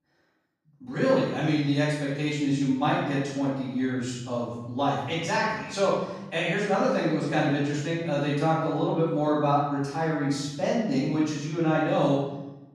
Really, I mean, the expectation is you might get 20 years of life exactly. So, uh, here's another thing that was kind of interesting uh, they talked a little bit more about retiree spending, which, as you and I know,